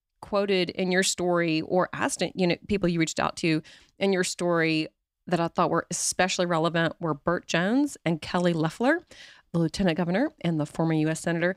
Quoted in your story, or asked, you know, people you reached out to in your story that I thought were especially relevant were Bert Jones and Kelly Leffler, the lieutenant governor and the former U.S. senator,